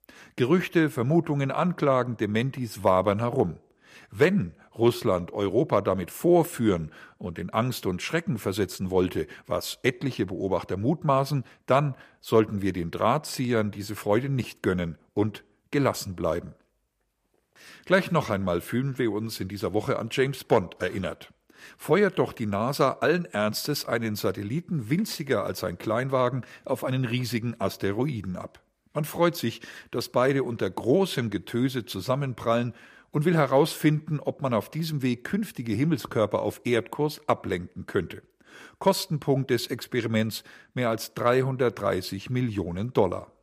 Gerüchte, Vermutungen, Anklagen, Dementis wabern herum. Wenn Russland Europa damit vorführen und in Angst und Schrecken versetzen wollte, was etliche Beobachter mutmaßen, dann sollten wir den Drahtziehern diese Freude nicht gönnen und gelassen bleiben. Gleich noch einmal fühlen wir uns in dieser Woche an James Bond erinnert. Feuert doch die NASA allen Ernstes einen Satelliten winziger als ein Kleinwagen auf einen riesigen Asteroiden ab? Man freut sich, dass beide unter großem Getöse zusammenprallen und will herausfinden, ob man auf diesem Weg künftige Himmelskörper auf Erdkurs ablenken könnte. Kostenpunkt des Experiments mehr als 330 Millionen Dollar.